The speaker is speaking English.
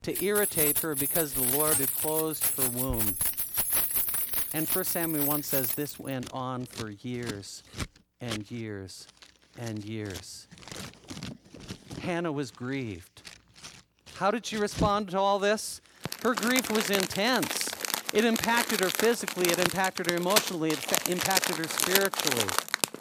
to irritate her because the Lord had closed her womb. And 1 Samuel 1 says this went on for years and years and years. Hannah was grieved. How did she respond to all this? Her grief was intense. It impacted her physically, it impacted her emotionally, it fa- impacted her spiritually.